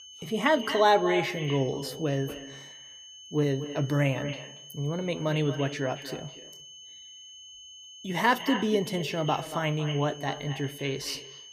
if you have collaboration goals with with a brand and you want to make money with what you're up to you have to be intentional about finding what that interface